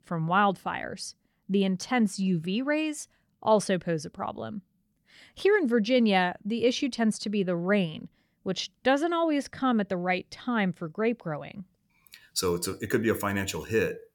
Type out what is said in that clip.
from wildfires the intense uv rays also pose a problem here in virginia the issue tends to be the rain which doesn't always come at the right time for grape growing. so it's a, it could be a financial hit